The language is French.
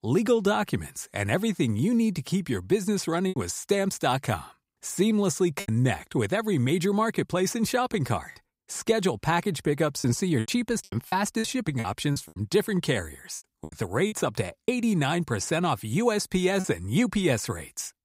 legal documents, and everything you need to keep your business running with stamps.com seamlessly connect with every major marketplace and shopping cart. Schedule package pickups and see your cheapest and fastest shipping options from different carriers with rates up to 89% off USPS and UPS rates.